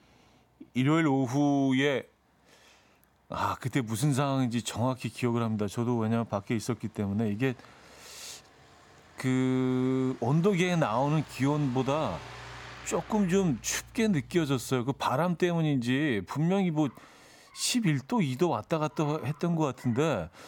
일요일 오후에 아 그때 무슨 상황인지 정확히 기억을 합니다. 저도 왜냐면 밖에 있었기 때문에 이게 그 온도계에 나오는 기온보다 조금 좀 춥게 느껴졌어요. 그 바람 때문인지 분명히 뭐 11도 2도 왔다 갔다 했던 것 같은데